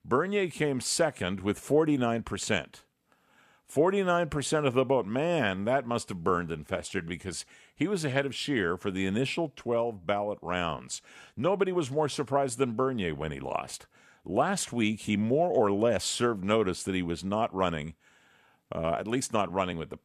Bernier came second with 49%. 49% of the vote. Man, that must have burned and festered because he was ahead of Scheer for the initial 12 ballot rounds. Nobody was more surprised than Bernier when he lost. Last week, he more or less served notice that he was not running, uh, at least not running with the